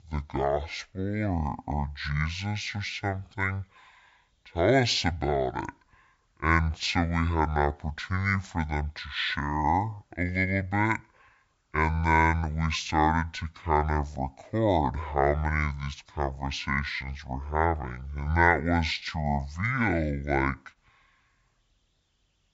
the gospel or, or Jesus or something, tell us about it. And so we had an opportunity for them to share a little bit. And then we started to kind of record how many of these conversations we're having. And that was to reveal like,